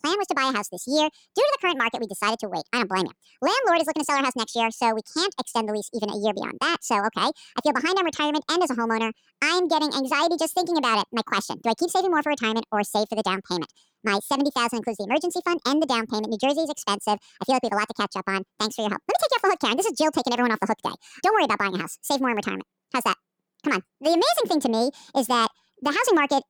was to buy a house this year. Due to the current market, we decided to wait. I don't blame you. Landlord is looking to sell our house next year, so we can't extend the lease even a year beyond that. So, okay, I feel behind on retirement and as a homeowner, I'm getting anxiety just thinking about it. My question: Do I keep saving more for retirement or save for the down payment? My seventy thousand includes the emergency fund and the down payment. New Jersey is expensive. I feel like we have a lot to catch up on. Thanks for your help. Let me take you off the hook Karen. This is Jill taking everyone off the hook day. Don't worry about buying a house. Save more in retirement. How's that? Come on. The amazing thing to me is that the housing market